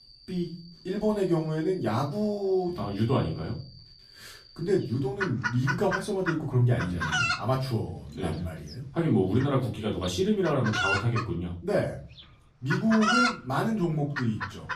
일본의 경우에는 야구아 유도 아닌가요? 근데 유도는 리그가 활성화되어 있고 그런 게 아니잖아요. 음. 아마추어 란 네. 말이에요. 하긴 뭐 우리나라 국기가 누가 씨름이라고 하면 갸웃하겠군요 네. 미국은 많은 종목들이 있죠.